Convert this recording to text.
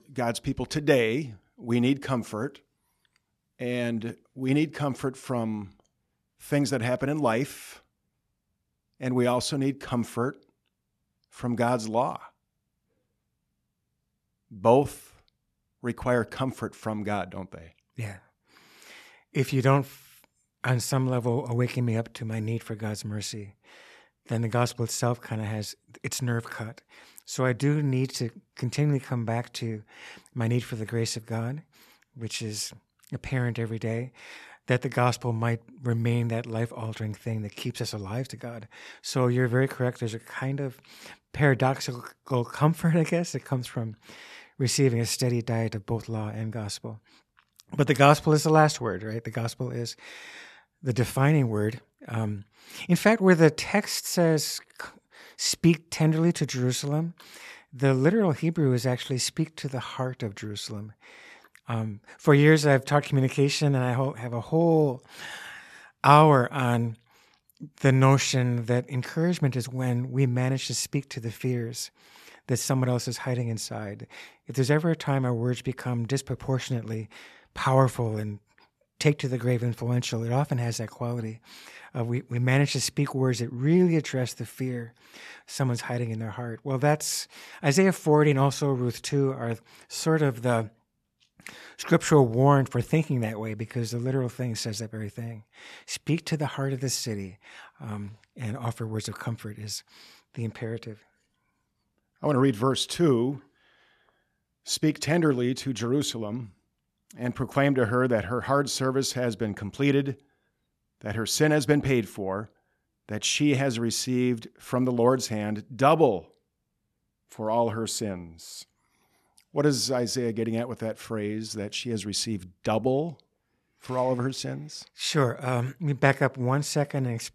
god's people today we need comfort and we need comfort from things that happen in life and we also need comfort from God's law. Both require comfort from God, don't they? Yeah. If you don't, f- on some level, awaken me up to my need for God's mercy, then the gospel itself kind of has its nerve cut. So I do need to continually come back to my need for the grace of God, which is apparent every day, that the gospel might remain that life altering thing that keeps us alive to God. So you're very correct. There's a kind of paradoxical comfort i guess it comes from receiving a steady diet of both law and gospel but the gospel is the last word right the gospel is the defining word um, in fact where the text says speak tenderly to jerusalem the literal hebrew is actually speak to the heart of jerusalem um, for years i've taught communication and i have a whole hour on the notion that encouragement is when we manage to speak to the fears that someone else is hiding inside. If there's ever a time our words become disproportionately powerful and take to the grave influential, it often has that quality. Uh, we we manage to speak words that really address the fear someone's hiding in their heart. Well, that's Isaiah 40 and also Ruth 2 are sort of the. Scriptural warrant for thinking that way because the literal thing says that very thing. Speak to the heart of the city um, and offer words of comfort is the imperative. I want to read verse 2. Speak tenderly to Jerusalem and proclaim to her that her hard service has been completed, that her sin has been paid for, that she has received from the Lord's hand double for all her sins what is isaiah getting at with that phrase that she has received double for all of her sins sure um, let me back up one second and